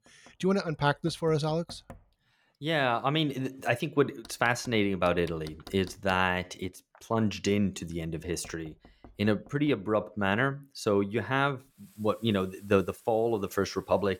do you want to unpack this for us, Alex? Yeah, I mean, I think what's fascinating about Italy is that it's plunged into the end of history in a pretty abrupt manner so you have what you know the, the fall of the first